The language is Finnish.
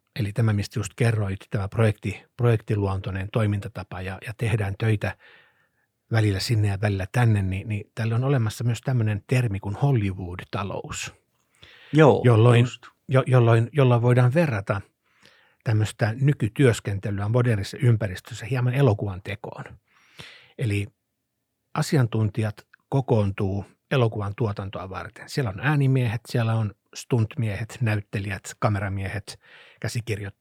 eli tämä, mistä just kerroit, tämä projekti, projektiluontoinen toimintatapa ja, ja tehdään töitä välillä sinne ja välillä tänne, niin, niin tällä on olemassa myös tämmöinen termi kuin Hollywood-talous. Joo. Jolloin. Just. Jolla voidaan verrata tämmöistä nykytyöskentelyä modernissa ympäristössä hieman elokuvan tekoon. Eli asiantuntijat kokoontuu elokuvan tuotantoa varten. Siellä on äänimiehet, siellä on stuntmiehet, näyttelijät, kameramiehet,